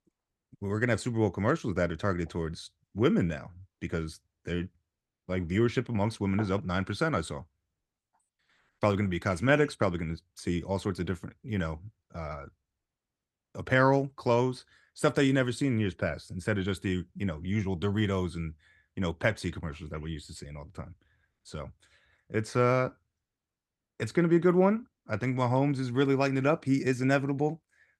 we're gonna have Super Bowl commercials that are targeted towards women now because they're like viewership amongst women is up nine percent. I saw probably gonna be cosmetics, probably gonna see all sorts of different, you know, uh apparel, clothes, stuff that you never seen in years past, instead of just the you know, usual Doritos and you know Pepsi commercials that we're used to seeing all the time. So it's uh it's gonna be a good one. I think Mahomes is really lighting it up. He is inevitable,